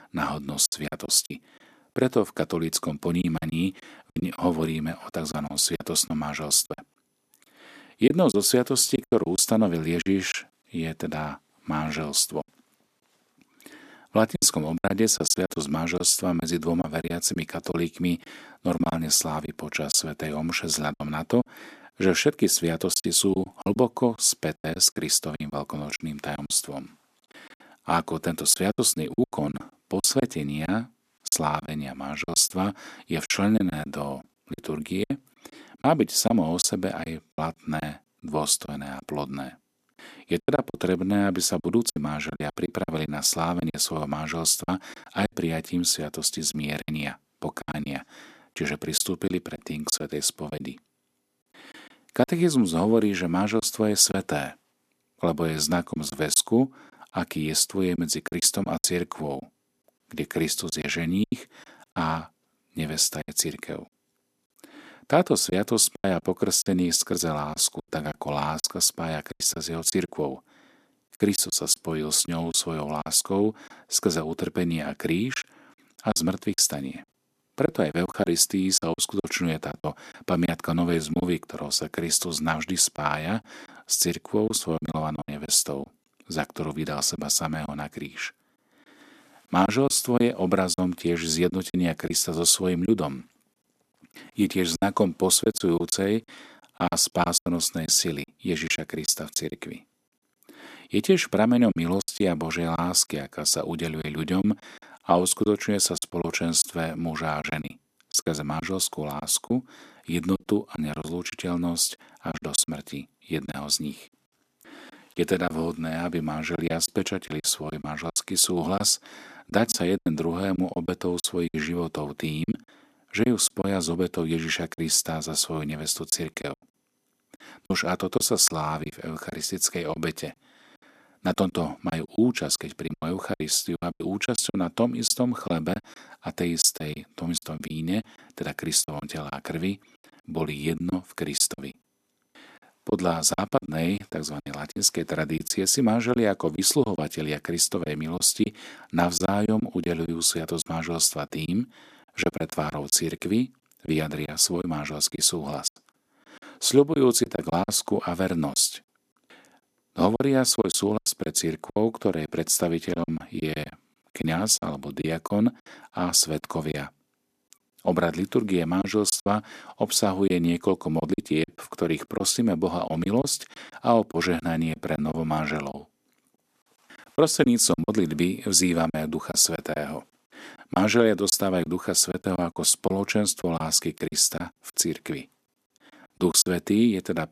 na hodnosť sviatosti. Preto v katolíckom ponímaní v hovoríme o tzv. sviatosnom máželstve. Jednou zo sviatostí, ktorú ustanovil Ježiš, je teda máželstvo. V latinskom obrade sa sviatosť manželstva medzi dvoma veriacimi katolíkmi normálne slávi počas svätej omše vzhľadom hľadom na to, že všetky sviatosti sú hlboko späté s Kristovým veľkonočným tajomstvom. A ako tento sviatostný úkon posvetenia, slávenia manželstva je včlenené do liturgie, má byť samo o sebe aj platné, dôstojné a plodné. Je teda potrebné, aby sa budúci máželia pripravili na slávenie svojho máželstva aj prijatím sviatosti zmierenia, pokánia, čiže pristúpili predtým k svetej spovedi. Katechizmus hovorí, že máželstvo je sveté, lebo je znakom zväzku, aký existuje medzi Kristom a církvou, kde Kristus je žených a nevesta je církev. Táto sviatosť spája pokrstenie skrze lásku, tak ako láska spája Krista s jeho církvou. Kristus sa spojil s ňou svojou láskou skrze utrpenie a kríž a zmrtvých stanie. Preto aj v Eucharistii sa uskutočňuje táto pamiatka novej zmluvy, ktorou sa Kristus navždy spája s cirkvou svojou milovanou nevestou, za ktorú vydal seba samého na kríž. Máželstvo je obrazom tiež zjednotenia Krista so svojim ľudom, je tiež znakom posvedzujúcej a spásonosnej sily Ježiša Krista v cirkvi. Je tiež prameňom milosti a Božej lásky, aká sa udeluje ľuďom a uskutočňuje sa v spoločenstve muža a ženy, skrze manželskú lásku, jednotu a nerozlúčiteľnosť až do smrti jedného z nich. Je teda vhodné, aby manželia spečatili svoj manželský súhlas, dať sa jeden druhému obetou svojich životov tým, že ju spoja s obetou Ježiša Krista za svoju nevestu církev. Nož a toto sa slávi v eucharistickej obete. Na tomto majú účasť, keď príjmu Eucharistiu, aby účasťou na tom istom chlebe a tej istej, tom istom víne, teda Kristovom tela a krvi, boli jedno v Kristovi. Podľa západnej, tzv. latinskej tradície, si máželi ako vysluhovatelia Kristovej milosti navzájom udelujú sviatosť máželstva tým, že pred tvárou církvy vyjadria svoj manželský súhlas. Sľubujúci tak lásku a vernosť. Hovoria svoj súhlas pred církvou, ktorej predstaviteľom je kňaz alebo diakon a svetkovia. Obrad liturgie manželstva obsahuje niekoľko modlitieb, v ktorých prosíme Boha o milosť a o požehnanie pre novomáželov. Prostrednícom modlitby vzývame Ducha Svetého. Manželia dostávajú Ducha Svetého ako spoločenstvo lásky Krista v cirkvi. Duch Svetý je teda